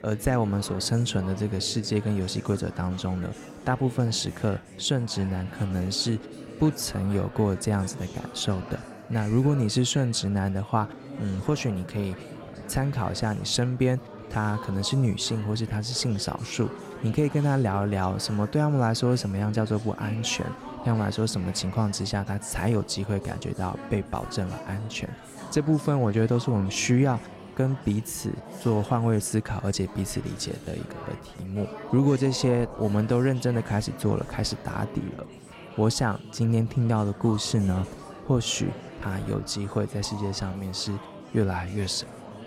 而在我们所生存的这个世界跟游戏规则当中呢，大部分时刻顺直男可能是不曾有过这样子的感受的。那如果你是顺直男的话，嗯，或许你可以呃参考一下你身边。她可能是女性，或是她是性少数，你可以跟她聊一聊，什么对他们来说，什么样叫做不安全？对他们来说，什么情况之下，他才有机会感觉到被保证了安全？这部分我觉得都是我们需要跟彼此做换位思考，而且彼此理解的一个题目。如果这些我们都认真的开始做了，开始打底了，我想今天听到的故事呢，或许它有机会在世界上面是越来越少。